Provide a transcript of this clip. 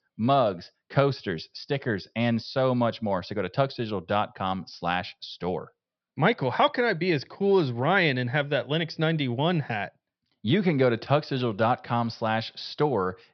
mugs, coasters, stickers, and so much more. So go to tuxdigital.com slash store. Michael, how can I be as cool as Ryan and have that Linux 91 hat? You can go to tuxdigital.com slash store